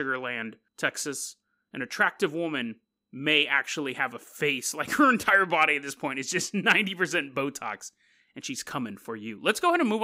Texas. An attractive woman may actually have a face. Like her entire body at this point is just 90% Botox, and she's coming for you. Let's go ahead and